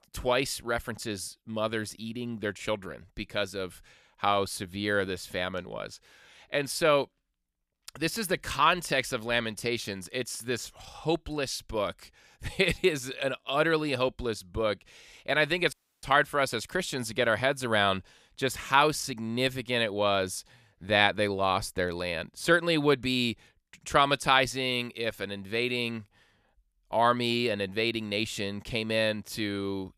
twice references mothers eating their children because of how severe this famine was and so, this is the context of lamentations. It's this hopeless book. It is an utterly hopeless book. And I think it's hard for us as Christians to get our heads around just how significant it was that they lost their land. Certainly would be traumatizing if an invading army, an invading nation came in to